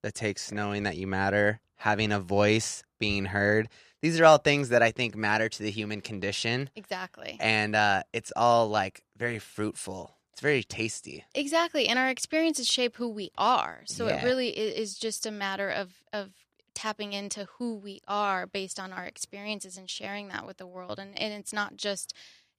that takes knowing that you matter having a voice being heard these are all things that I think matter to the human condition exactly and uh it's all like very fruitful it's very tasty exactly and our experiences shape who we are so yeah. it really is just a matter of of tapping into who we are based on our experiences and sharing that with the world and and it's not just